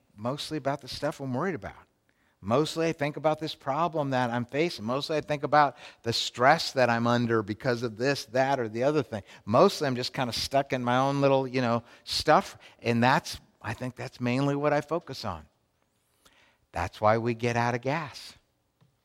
mostly about the stuff I'm worried about. Mostly I think about this problem that I'm facing. Mostly I think about the stress that I'm under because of this, that, or the other thing. Mostly I'm just kind of stuck in my own little, you know, stuff. And that's, I think that's mainly what I focus on. That's why we get out of gas.